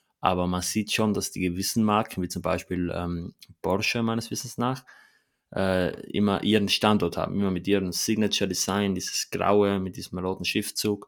Aber man sieht schon, dass die gewissen Marken, wie zum Beispiel ähm, Porsche meines Wissens nach, äh, immer ihren Standort haben. Immer mit ihrem Signature Design, dieses graue, mit diesem roten Schiffzug.